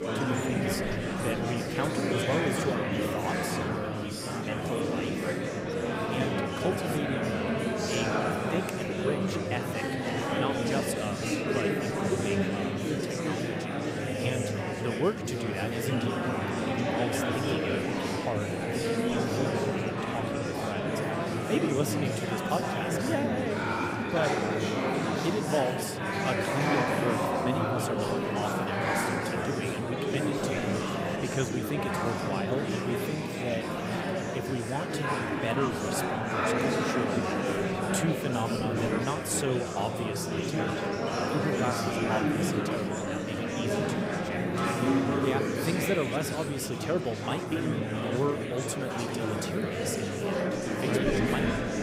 to the things that we encounter, as well as to our own thoughts and our own mental life, and cultivating a thick and rich ethic. Not just of, but including of technology. And the work to do that is indeed work. It involves thinking and thinking hard and thinking in community and talking with friends and maybe listening to this podcast. Yay! But it involves a kind of work that many of us are not often accustomed to doing. And we commend it to you because we think it's worthwhile. And we think that if we want to be better responders culturally, Two phenomena that are not so obviously terrible. Google Glass was obviously terrible and that made it easy to reject. Yeah. Things that are less obviously terrible might be more ultimately deleterious in the end. Facebook right. might